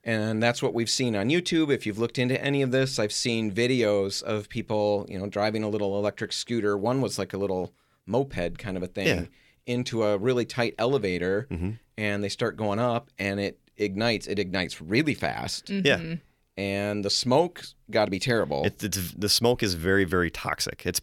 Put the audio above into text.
And that's what we've seen on YouTube. If you've looked into any of this, I've seen videos of people, you know, driving a little electric scooter. One was like a little moped kind of a thing yeah. into a really tight elevator mm-hmm. and they start going up and it ignites, it ignites really fast. Mm-hmm. Yeah. And the smoke got to be terrible. It, it's, the smoke is very, very toxic. It's